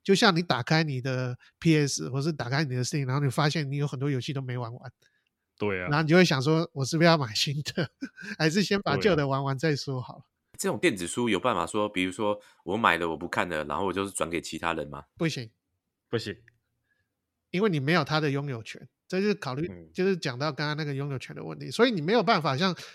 就像你打开你的 PS，或是打开你的 Steam，然后你发现你有很多游戏都没玩完。对啊。然后你就会想说，我是不是要买新的，还是先把旧的玩完再说好了、啊？这种电子书有办法说，比如说我买的我不看的，然后我就是转给其他人吗？不行，不行，因为你没有他的拥有权。这就是考虑、嗯，就是讲到刚刚那个拥有权的问题，所以你没有办法像